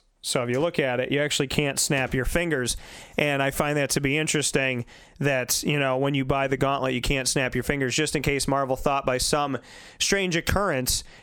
So if you look at it, you actually can't snap your fingers. And I find that to be interesting that you know when you buy the gauntlet you can't snap your fingers just in case marvel thought by some strange occurrence